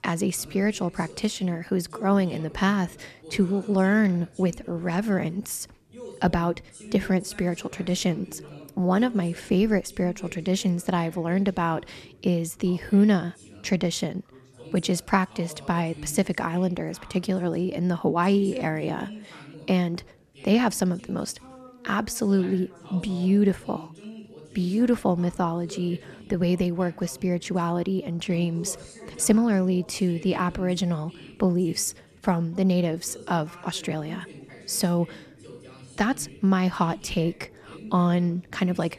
as a spiritual practitioner who's growing in the path to learn with reverence about Different spiritual traditions. One of my favorite spiritual traditions that I've learned about is the Huna tradition, which is practiced by Pacific Islanders, particularly in the Hawaii area. And they have some of the most absolutely beautiful, beautiful mythology, the way they work with spirituality and dreams, similarly to the Aboriginal beliefs from the natives of Australia. So, that's my hot take on kind of like